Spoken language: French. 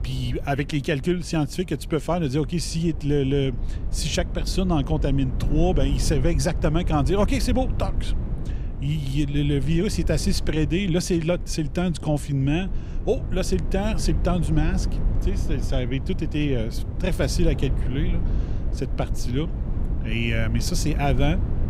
Puis avec les calculs scientifiques que tu peux faire, de dire OK, si, le, le, si chaque personne en contamine trois, bien, il savait exactement quand dire. OK, c'est beau, TOX! Le, le virus est assez spreadé. Là c'est, là, c'est le temps du confinement. Oh, là, c'est le temps, c'est le temps du masque. Tu sais, c'est, ça avait tout été euh, très facile à calculer. Là. Cette partie-là. Et, euh, mais ça, c'est avant.